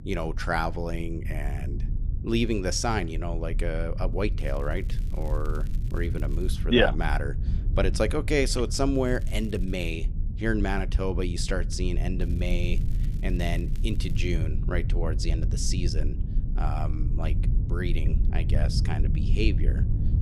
you know, traveling and leaving the sign you know like a, a whitetail right or or even a moose for yeah. that matter but it's like okay so it's somewhere end of may here in manitoba you start seeing end of may and then into june right towards the end of the season um like breeding i guess kind of behavior